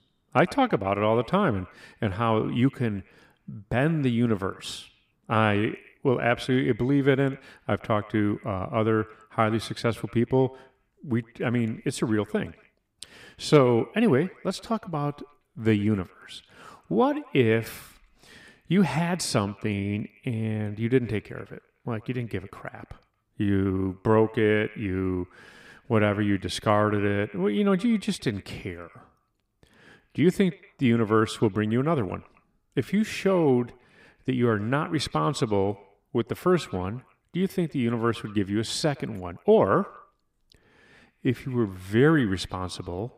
i talk about it all the time and, and how you can bend the universe i will absolutely believe it in it i've talked to uh, other highly successful people we, i mean it's a real thing so anyway let's talk about the universe what if you had something and you didn't take care of it like you didn't give a crap you broke it you whatever you discarded it well, you know you just didn't care do you think the universe will bring you another one? If you showed that you are not responsible with the first one, do you think the universe would give you a second one? Or if you were very responsible